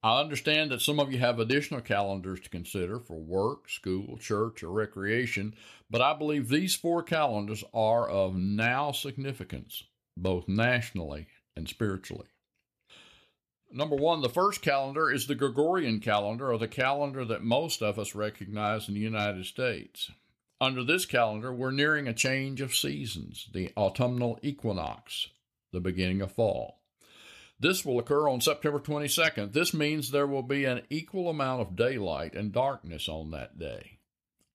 I understand that some of you have additional calendars to consider for work, school, church, or recreation, but I believe these four calendars are of now significance, both nationally and spiritually. Number one, the first calendar is the Gregorian calendar, or the calendar that most of us recognize in the United States. Under this calendar, we're nearing a change of seasons, the autumnal equinox, the beginning of fall. This will occur on September 22nd. This means there will be an equal amount of daylight and darkness on that day.